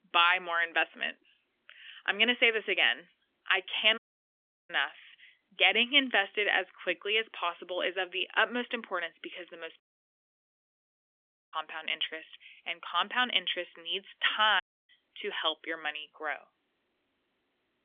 Buy more investments. I'm going to say this again. I cannot enough. Getting invested as quickly as possible is of the utmost importance because the most compound interest, and compound interest needs time to help your money grow.